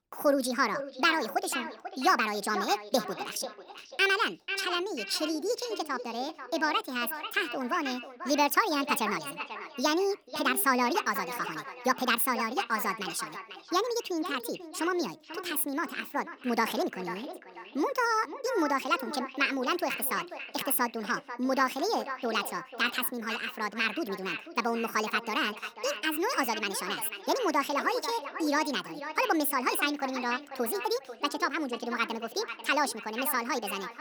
خروجی ها را برای خودشون یا برای جامعه بهبود ببخشیم عملا کلمه کلیدی که این کتاب داره عبارتی هست تحت عنوان لیبرتاریان پترنالیزم یعنی پدرسالاری آزادی خواهانه یا پدرسالاری آزاد منشانه یعنی میگه تو این ترتیب شما میاید تو تصمیمات افراد مداخله میکنید مونتا این مداخلتون که معمولا تو اقتصاد اقتصاددون ها مداخله دولت را در تصمیم های افراد مردود میدونن و با اون مخالفت دارن این از نوع آزادی منشانه است یعنی مداخله هایی که ایرادی نداره حالا با مثال سعی می کنیم این را توضیح بدیم و کتاب همونجور که دو مقدمه گفتیم تلاش میکنه مثال هایی بزنه